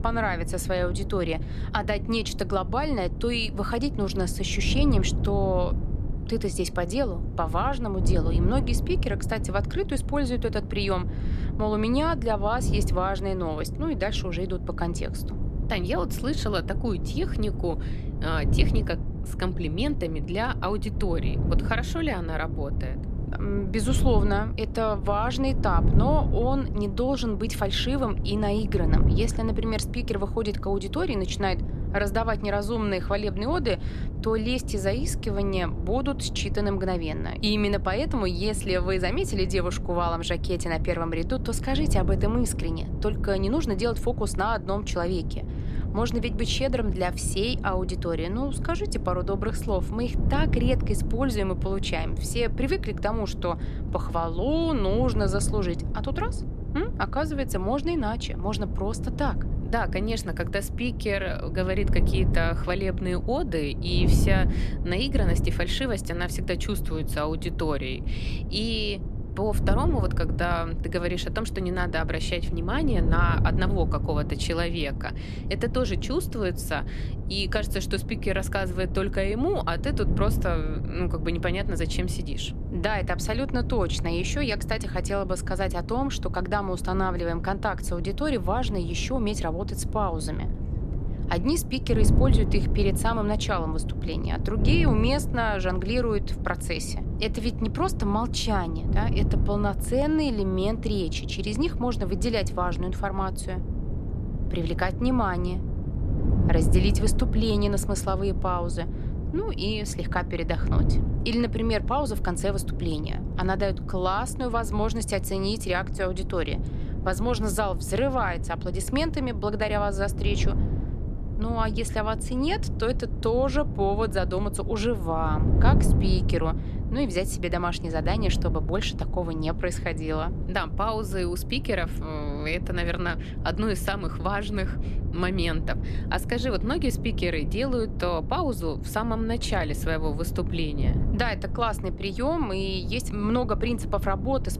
понравиться своей аудитории, а дать нечто глобальное, то и выходить нужно с ощущением, что ты-то здесь по делу, по важному делу. И многие спикеры, кстати, в открытую используют этот прием, мол, у меня для вас есть важная новость. Ну и дальше уже идут по контексту. Тань, я вот слышала такую технику, техника с комплиментами для аудитории. Вот хорошо ли она работает? Безусловно, это важный этап, но он не должен быть фальшивым и наигранным. Если, например, спикер выходит к аудитории и начинает раздавать неразумные хвалебные оды, то лести заискивания будут считаны мгновенно. И именно поэтому, если вы заметили девушку валом в валом жакете на первом ряду, то скажите об этом искренне. Только не нужно делать фокус на одном человеке. Можно ведь быть щедрым для всей аудитории. Ну, скажите пару добрых слов. Мы их так редко используем и получаем. Все привыкли к тому, что похвалу нужно заслужить. А тут раз Оказывается, можно иначе, можно просто так. Да, конечно, когда спикер говорит какие-то хвалебные оды, и вся наигранность и фальшивость, она всегда чувствуется аудиторией. И по второму, вот когда ты говоришь о том, что не надо обращать внимание на одного какого-то человека. Это тоже чувствуется, и кажется, что спикер рассказывает только ему, а ты тут просто ну, как бы непонятно, зачем сидишь. Да, это абсолютно точно. Еще я, кстати, хотела бы сказать о том, что когда мы устанавливаем контакт с аудиторией, важно еще уметь работать с паузами. Одни спикеры используют их перед самым началом выступления, а другие уместно жонглируют в процессе. Это ведь не просто молчание, да? это полноценный элемент речи. Через них можно выделять важную информацию, привлекать внимание, разделить выступление на смысловые паузы, ну и слегка передохнуть. Или, например, пауза в конце выступления. Она дает классную возможность оценить реакцию аудитории. Возможно, зал взрывается аплодисментами благодаря вас за встречу, ну а если вас нет, то это тоже повод задуматься уже вам, как спикеру. Ну и взять себе домашнее задание, чтобы больше такого не происходило. Да, паузы у спикеров это, наверное, одно из самых важных моментов. А скажи, вот многие спикеры делают паузу в самом начале своего выступления. Да, это классный прием, и есть много принципов работы с